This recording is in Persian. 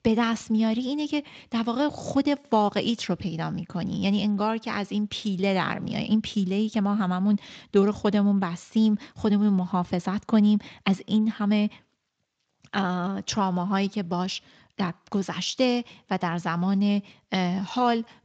به دست میاری اینه که در واقع خود واقعیت رو پیدا میکنی یعنی انگار که از این پیله در میای این پیله ای که ما هممون دور خودمون بستیم خودمون محافظت کنیم از این همه تراماهایی که باش در گذشته و در زمان حال